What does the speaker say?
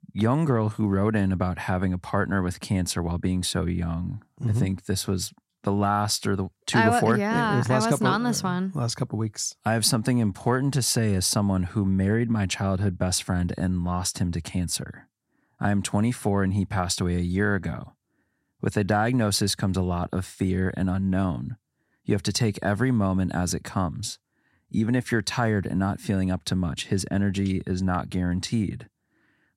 young girl who wrote in about having a partner with cancer while being so young, mm-hmm. I think this was the last or the two before. Yeah, it was last I was couple, on this one. Last couple of weeks, I have something important to say as someone who married my childhood best friend and lost him to cancer. I am twenty-four, and he passed away a year ago. With a diagnosis comes a lot of fear and unknown. You have to take every moment as it comes. Even if you're tired and not feeling up to much, his energy is not guaranteed.